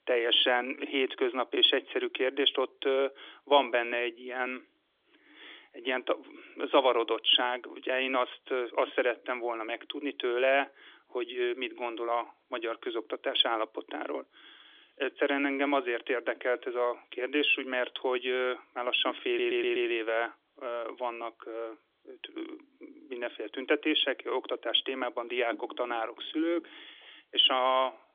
teljesen hétköznapi és egyszerű kérdést, ott van benne egy ilyen, egy ilyen zavarodottság. Ugye én azt, azt szerettem volna megtudni tőle, hogy mit gondol a magyar közoktatás állapotáról. Egyszerűen engem azért érdekelt ez a kérdés, mert hogy már lassan fél éve vannak mindenféle tüntetések, oktatás témában diákok, tanárok, szülők, és a